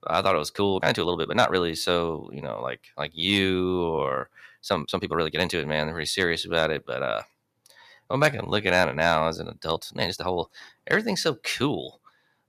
i thought it was cool got into it a little bit but not really so you know like like you or some some people really get into it man they're pretty serious about it but uh I'm back and looking at it now as an adult. Man, just the whole everything's so cool.